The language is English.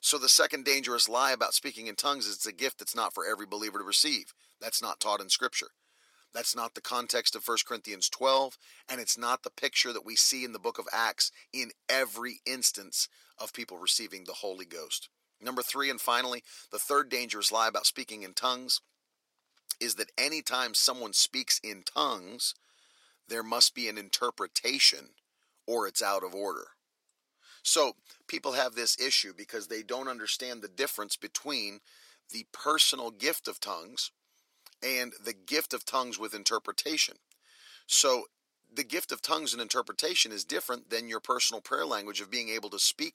So, the second dangerous lie about speaking in tongues is it's a gift that's not for every believer to receive. That's not taught in scripture. That's not the context of 1 Corinthians 12, and it's not the picture that we see in the book of Acts in every instance of people receiving the Holy Ghost. Number three, and finally, the third dangerous lie about speaking in tongues is that anytime someone speaks in tongues, there must be an interpretation or it's out of order. So people have this issue because they don't understand the difference between the personal gift of tongues. And the gift of tongues with interpretation. So, the gift of tongues and interpretation is different than your personal prayer language of being able to